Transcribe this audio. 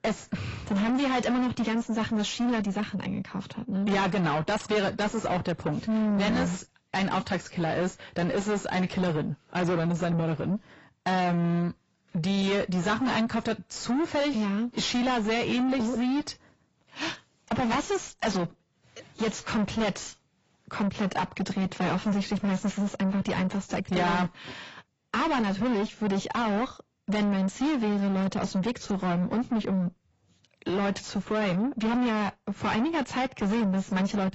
Es. Dann haben wir halt immer noch die ganzen Sachen, dass Sheila die Sachen eingekauft hat. Ne? Ja, genau, das wäre, das ist auch der Punkt. Hm. Wenn es ein Auftragskiller ist, dann ist es eine Killerin. Also dann ist es eine Mörderin, ähm, die die Sachen eingekauft hat, zufällig ja. Sheila sehr ähnlich oh. sieht. Aber was ist, also jetzt komplett, komplett abgedreht, weil offensichtlich meistens ist es einfach die einfachste Erklärung. Ja. Aber natürlich würde ich auch. Wenn mein Ziel wäre, Leute aus dem Weg zu räumen und mich um Leute zu framen, wir haben ja vor einiger Zeit gesehen, dass manche